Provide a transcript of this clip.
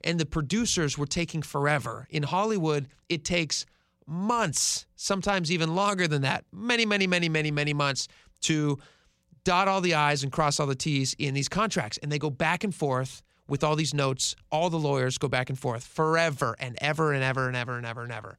And the producers were taking forever. In Hollywood, it takes months, sometimes even longer than that, many, many, many, many, many months to dot all the I's and cross all the T's in these contracts. And they go back and forth. With all these notes, all the lawyers go back and forth forever and ever, and ever and ever and ever and ever